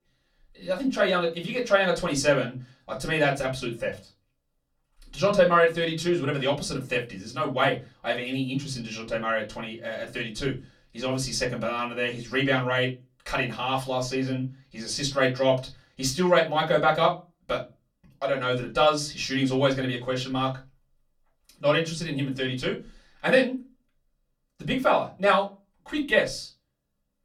I think Trey Young, if you get Trey Young at 27, like to me, that's absolute theft. DeJounte Murray at 32 is whatever the opposite of theft is. There's no way I have any interest in DeJounte Murray at twenty uh, at 32. He's obviously second banana there. His rebound rate cut in half last season. His assist rate dropped. He still rate might go back up, but I don't know that it does. His shooting's always gonna be a question mark. Not interested in him at 32. And then, the big fella. Now, quick guess.